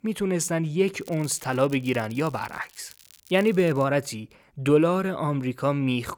میتونستن یک اونس طلا بگیرن یا برعکس یعنی به عبارتی دلار آمریکا